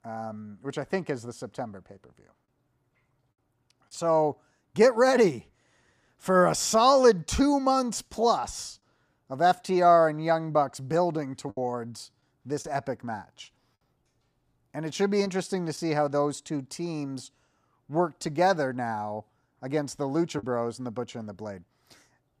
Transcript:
which i think is the september pay-per-view so get ready for a solid two months plus of FTR and Young Bucks building towards this epic match. And it should be interesting to see how those two teams work together now against the Lucha Bros and the Butcher and the Blade.